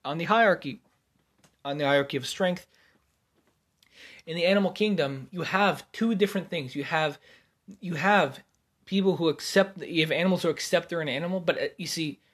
on the hierarchy on the hierarchy of strength in the animal kingdom. you have two different things you have you have people who accept you have animals who accept they're an animal but you see